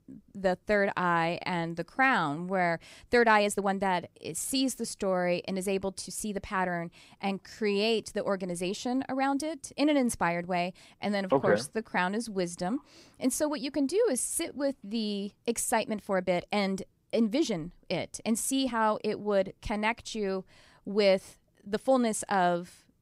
the third eye and the crown, where third eye is the one that sees the story and is able to see the pattern and create the organization around it in an inspired way. and then, of okay. course, the crown is wisdom. and so what you can do is sit with the excitement for a bit and envision, it and see how it would connect you with the fullness of